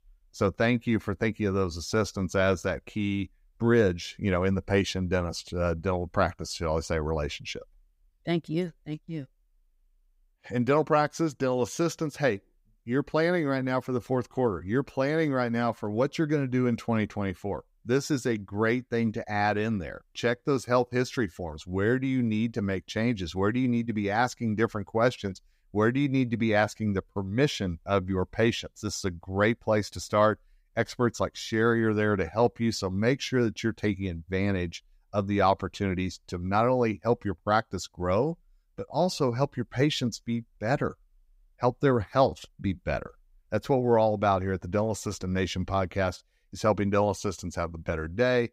So thank you for thinking of those assistants as that key bridge, you know, in the patient dentist uh, dental practice, shall I say, relationship. Thank you. Thank you. And dental practices, dental assistance. Hey, you're planning right now for the fourth quarter. You're planning right now for what you're going to do in 2024. This is a great thing to add in there. Check those health history forms. Where do you need to make changes? Where do you need to be asking different questions? Where do you need to be asking the permission of your patients? This is a great place to start. Experts like Sherry are there to help you. So make sure that you're taking advantage of the opportunities to not only help your practice grow but also help your patients be better. Help their health be better. That's what we're all about here at the Dental Assistant Nation Podcast is helping dental assistants have a better day,